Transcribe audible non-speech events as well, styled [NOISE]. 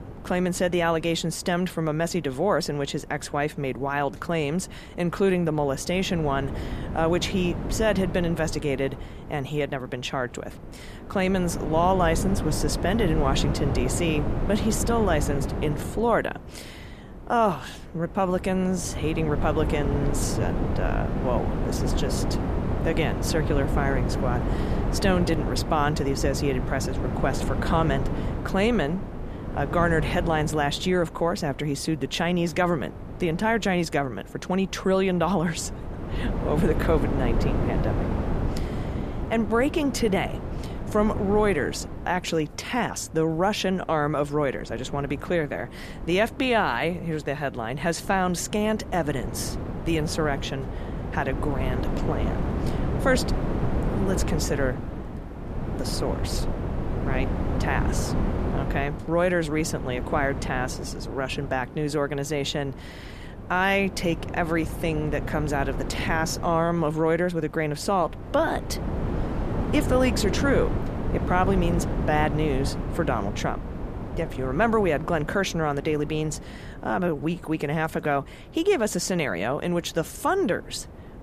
klayman said the allegations stemmed from a messy divorce in which his ex-wife made wild claims including the molestation one uh, which he said had been investigated and he had never been charged with klayman's law license was suspended in washington d.c but he's still licensed in florida oh republicans hating republicans and uh, whoa this is just again circular firing squad stone didn't respond to the associated press's request for comment klayman uh, garnered headlines last year of course after he sued the chinese government the entire chinese government for $20 trillion [LAUGHS] over the covid-19 pandemic and breaking today from reuters actually tass the russian arm of reuters i just want to be clear there the fbi here's the headline has found scant evidence the insurrection had a grand plan. First, let's consider the source, right? TASS, okay? Reuters recently acquired TASS. This is a Russian-backed news organization. I take everything that comes out of the TASS arm of Reuters with a grain of salt, but if the leaks are true, it probably means bad news for Donald Trump. If you remember, we had Glenn Kirshner on the Daily Beans about a week, week and a half ago. He gave us a scenario in which the funders...